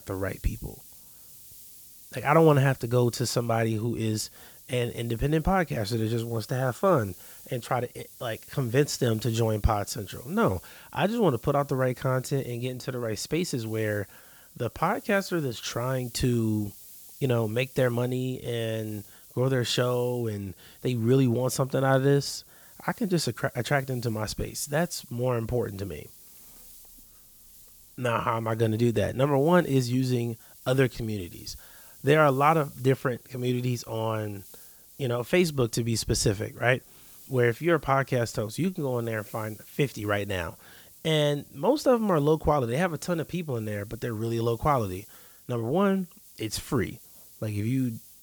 the right people like i don't want to have to go to somebody who is an independent podcaster that just wants to have fun and try to like convince them to join pod central no i just want to put out the right content and get into the right spaces where the podcaster that's trying to you know make their money and grow their show and they really want something out of this i can just attract them to my space that's more important to me now how am i going to do that number one is using other communities there are a lot of different communities on you know facebook to be specific right where if you're a podcast host you can go in there and find 50 right now and most of them are low quality. They have a ton of people in there, but they're really low quality. Number one, it's free. Like, if you,